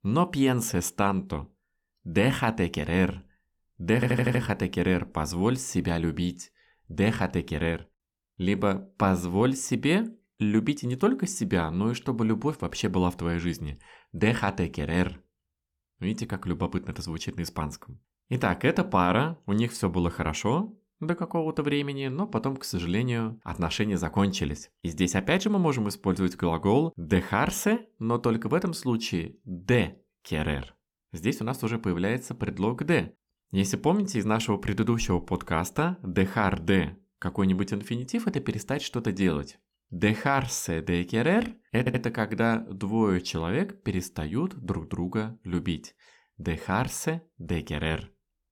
Но пьенсе станто. Дехате керер. Дехате керер. Позволь себя любить. Дехате керер. Либо позволь себе любить не только себя, но и чтобы любовь вообще была в твоей жизни. Дехате керер. Видите, как любопытно это звучит на испанском. Итак, эта пара, у них все было хорошо до какого-то времени, но потом, к сожалению, отношения закончились. И здесь опять же мы можем использовать глагол дехарсе, но только в этом случае de querer. Здесь у нас уже появляется предлог de. Если помните из нашего предыдущего подкаста, dejar de, какой-нибудь инфинитив, это перестать что-то делать. Дехарсе de querer – это когда двое человек перестают друг друга любить. Dejarse de querer.